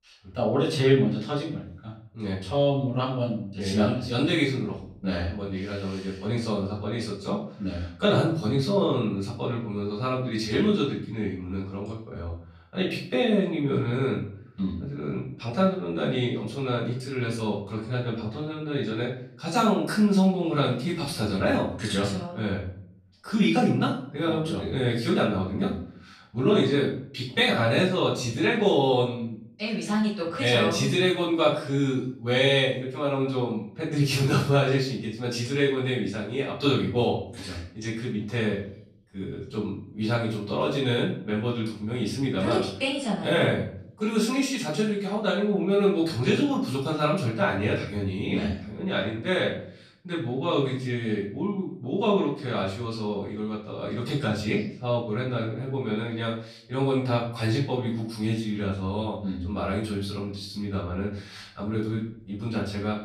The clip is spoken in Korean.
음. 일단 올해 제일 먼저 터진 거니까 네. 처음으로 한번 시간 네. 예. 연대기 순으로 네. 네. 한번 얘기를 하자면 이제 버닝썬 사건이 있었죠. 네. 그니까난 버닝썬 사건을 보면서 사람들이 제일 먼저 느끼는 의문은 그런 걸 거예요. 아니 빅뱅이면은. 음. 사실은 방탄소년단이 엄청난 히트를 해서 그렇긴 하지만 방탄소년단이 전에 가장 큰 성공을 한케이팝스타잖아요그렇그 그렇죠. 네. 위가 있나? 가 네. 기억이 안 나거든요. 음. 물론 이제 빅뱅 안에서 지드래곤의 위상이 또 크죠. 지드래곤과 네, 그외 이렇게 말하면 좀 팬들이 기분 나빠하실수 있겠지만 지드래곤의 위상이 압도적이고 그렇죠. 이제 그 밑에 그좀 위상이 좀 떨어지는 멤버들도 분명히 있습니다만. 그래도 빅뱅이잖아요. 네. 그리고 승희씨 자체도 이렇게 하고 다니는 거 보면은 뭐 경제적으로 부족한 사람 절대 아니에요. 당연히. 네. 당연히 아닌데. 근데 뭐가, 그제 뭘, 뭐가 그렇게 아쉬워서 이걸 갖다가 이렇게까지 사업을 했나 해보면은 그냥 이런 건다 관심법이고 궁예질이라서 음. 좀 말하기 조심스럽습니다만은 아무래도 이분 자체가